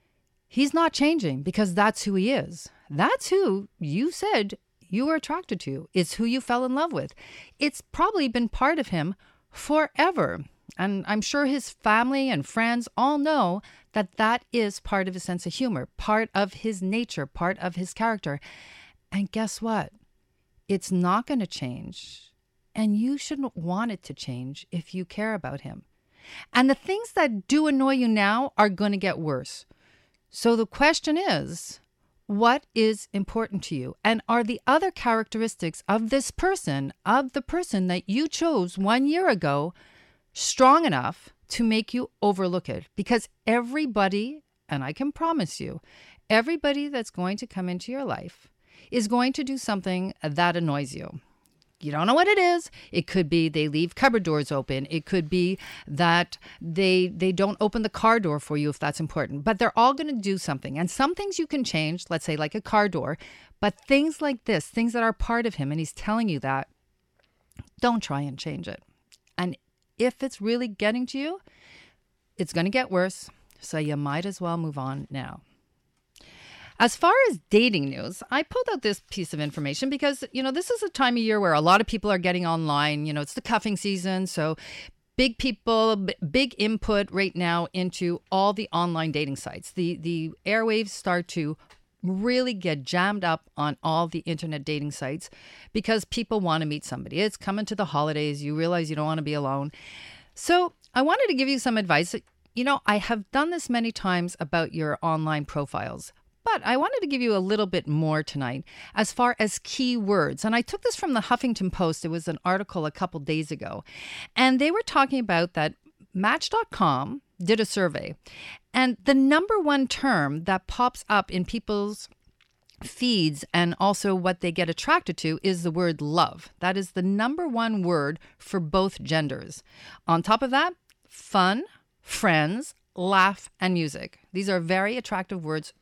He's not changing because that's who he is. That's who you said you were attracted to. It's who you fell in love with. It's probably been part of him forever. And I'm sure his family and friends all know that that is part of his sense of humor, part of his nature, part of his character. And guess what? It's not going to change. And you shouldn't want it to change if you care about him. And the things that do annoy you now are going to get worse. So, the question is, what is important to you? And are the other characteristics of this person, of the person that you chose one year ago, strong enough to make you overlook it? Because everybody, and I can promise you, everybody that's going to come into your life is going to do something that annoys you you don't know what it is it could be they leave cupboard doors open it could be that they they don't open the car door for you if that's important but they're all going to do something and some things you can change let's say like a car door but things like this things that are part of him and he's telling you that don't try and change it and if it's really getting to you it's going to get worse so you might as well move on now as far as dating news, I pulled out this piece of information because, you know, this is a time of year where a lot of people are getting online, you know, it's the cuffing season, so big people big input right now into all the online dating sites. The the airwaves start to really get jammed up on all the internet dating sites because people want to meet somebody. It's coming to the holidays, you realize you don't want to be alone. So, I wanted to give you some advice. You know, I have done this many times about your online profiles. But I wanted to give you a little bit more tonight as far as keywords. And I took this from the Huffington Post. It was an article a couple days ago. And they were talking about that Match.com did a survey. And the number one term that pops up in people's feeds and also what they get attracted to is the word love. That is the number one word for both genders. On top of that, fun, friends, laugh and music. These are very attractive words